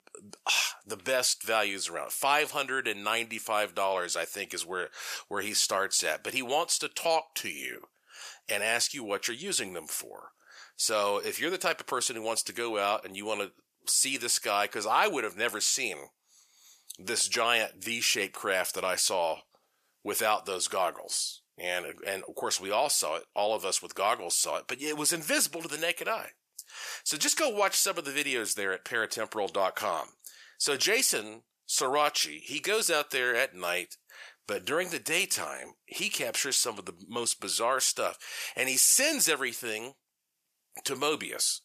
the best values around 595 dollars i think is where where he starts at but he wants to talk to you and ask you what you're using them for so if you're the type of person who wants to go out and you want to see this guy because i would have never seen this giant v-shaped craft that i saw without those goggles and, and of course we all saw it all of us with goggles saw it but it was invisible to the naked eye so just go watch some of the videos there at paratemporal.com so jason sorachi he goes out there at night but during the daytime, he captures some of the most bizarre stuff and he sends everything to Mobius